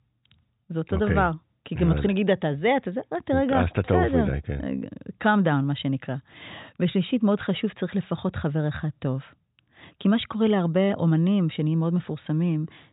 okay. אותו דבר. כי גם הולכים להגיד, אתה זה, אתה זה, אתה תעש רגע, בסדר. אז אתה צעוף מדי, כן. קאם דאון, מה שנקרא. ושלישית, מאוד חשוב, צריך לפחות חבר אחד טוב. כי מה שקורה להרבה אומנים שנהיים מאוד מפורסמים,